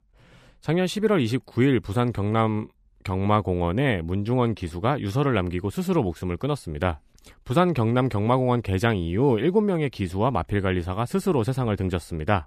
작년 11월 29일 부산 경남 경마공원에 문중원 기수가 유서를 남기고 스스로 목숨을 끊었습니다. 부산 경남 경마공원 개장 이후 7명의 기수와 마필관리사가 스스로 세상을 등졌습니다.